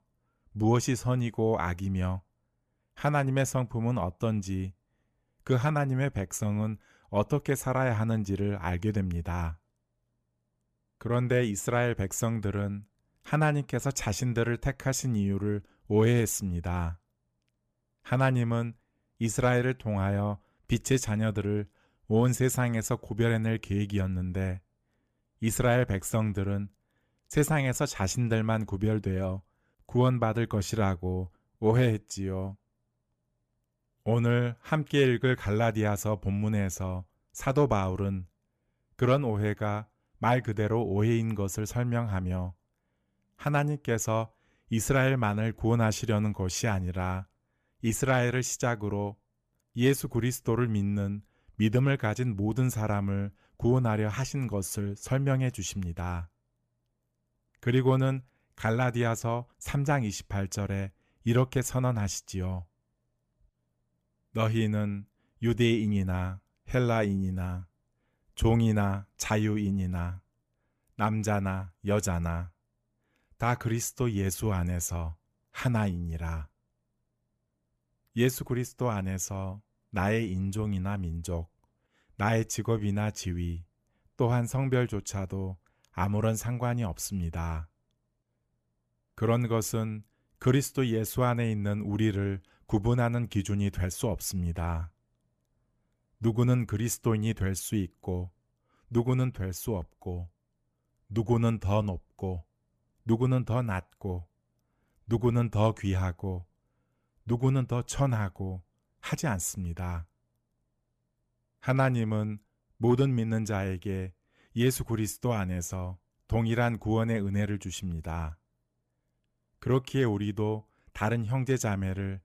무엇이 선이고 악이며 하나님의 성품은 어떤지 그 하나님의 백성은 어떻게 살아야 하는지를 알게 됩니다. 그런데 이스라엘 백성들은 하나님께서 자신들을 택하신 이유를 오해했습니다. 하나님은 이스라엘을 통하여 빛의 자녀들을 온 세상에서 구별해낼 계획이었는데 이스라엘 백성들은 세상에서 자신들만 구별되어 구원받을 것이라고 오해했지요. 오늘 함께 읽을 갈라디아서 본문에서 사도 바울은 그런 오해가 말 그대로 오해인 것을 설명하며 하나님께서 이스라엘만을 구원하시려는 것이 아니라 이스라엘을 시작으로 예수 그리스도를 믿는 믿음을 가진 모든 사람을 구원하려 하신 것을 설명해 주십니다. 그리고는 갈라디아서 3장 28절에 이렇게 선언하시지요. 너희는 유대인이나 헬라인이나 종이나 자유인이나 남자나 여자나 다 그리스도 예수 안에서 하나이니라. 예수 그리스도 안에서 나의 인종이나 민족, 나의 직업이나 지위, 또한 성별조차도 아무런 상관이 없습니다. 그런 것은 그리스도 예수 안에 있는 우리를 구분하는 기준이 될수 없습니다. 누구는 그리스도인이 될수 있고, 누구는 될수 없고, 누구는 더 높고, 누구는 더 낮고, 누구는 더 귀하고, 누구는 더 천하고 하지 않습니다. 하나님은 모든 믿는 자에게 예수 그리스도 안에서 동일한 구원의 은혜를 주십니다. 그렇기에 우리도 다른 형제 자매를